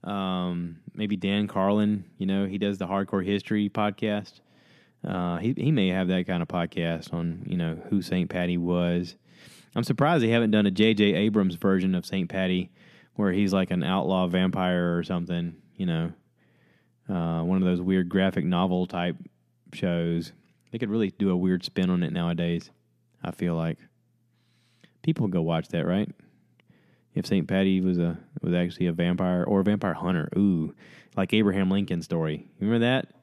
Um, maybe Dan Carlin. You know, he does the Hardcore History podcast. Uh, he he may have that kind of podcast on you know who Saint Patty was. I am surprised they haven't done a JJ J. Abrams version of Saint Patty where he's like an outlaw vampire or something. You know, uh, one of those weird graphic novel type shows. They could really do a weird spin on it nowadays. I feel like people would go watch that, right? If Saint Patty was a was actually a vampire or a vampire hunter, ooh, like Abraham Lincoln story. Remember that?